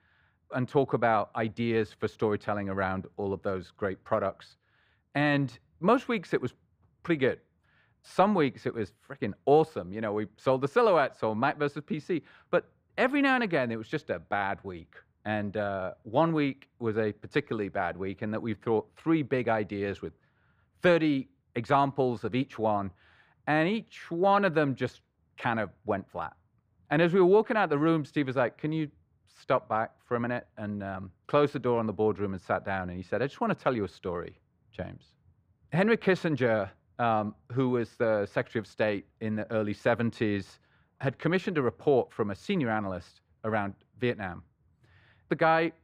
and talk about ideas for storytelling around all of those great products and most weeks it was pretty good some weeks it was freaking awesome you know we sold the silhouettes or mac versus pc but every now and again it was just a bad week and uh, one week was a particularly bad week and that we thought three big ideas with 30 examples of each one and each one of them just kind of went flat and as we were walking out the room steve was like can you stopped back for a minute and um, closed the door on the boardroom and sat down and he said i just want to tell you a story james henry kissinger um, who was the secretary of state in the early 70s had commissioned a report from a senior analyst around vietnam the guy